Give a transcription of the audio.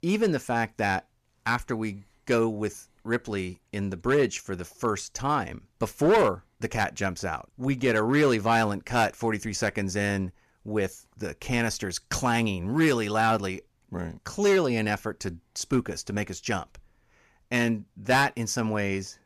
even the fact that after we go with Ripley in the bridge for the first time, before the cat jumps out, we get a really violent cut 43 seconds in with the canisters clanging really loudly, right. clearly an effort to spook us, to make us jump. And that in some ways,